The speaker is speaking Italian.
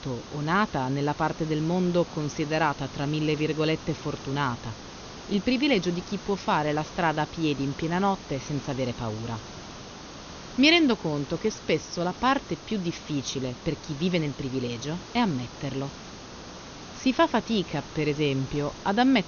o nata nella parte del mondo considerata tra mille virgolette fortunata. Il privilegio di chi può fare la strada a piedi in piena notte senza avere paura. Mi rendo conto che spesso la parte più difficile per chi vive nel privilegio è ammetterlo. Si fa fatica, per esempio, ad